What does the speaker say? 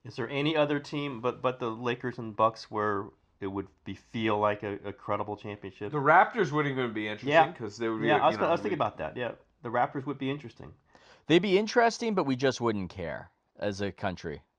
is there any other team but but the lakers and bucks were it would be feel like a, a credible championship. The Raptors wouldn't even be interesting, because yeah. they would be. Yeah, let's you know, think about that. Yeah, the Raptors would be interesting. They'd be interesting, but we just wouldn't care as a country,